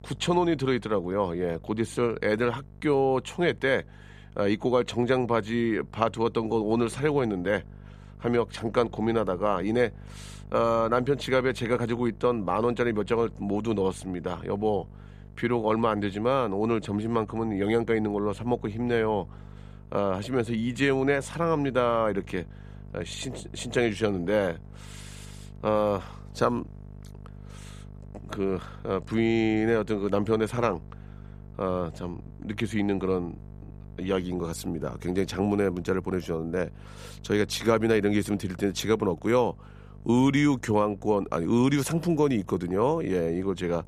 9천 원이 들어있더라고요. 예, 곧 있을 애들 학교 총회 때 입고 갈 정장 바지 봐두었던 건 오늘 사려고 했는데 하며 잠깐 고민하다가 이내 남편 지갑에 제가 가지고 있던 만 원짜리 몇 장을 모두 넣었습니다. 여보. 비록 얼마 안 되지만 오늘 점심만큼은 영양가 있는 걸로 사먹고 힘내요. 아 하시면서 이재훈의 사랑합니다 이렇게 신청해 주셨는데 아참그 부인의 어떤 그 남편의 사랑 아참 느낄 수 있는 그런 이야기인 것 같습니다. 굉장히 장문의 문자를 보내주셨는데 저희가 지갑이나 이런 게 있으면 드릴 텐데 지갑은 없고요 의류 교환권 아니 의류 상품권이 있거든요. 예 이걸 제가